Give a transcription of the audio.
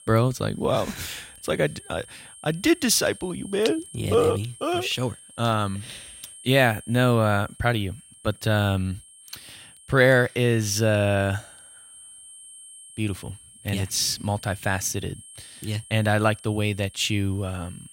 bro. It's like, wow. It's like I, I, I did disciple you, man. Yeah, baby. Uh, uh, For sure. Um yeah, no, uh, proud of you. But um prayer is uh beautiful and yeah. it's multifaceted. Yeah. And I like the way that you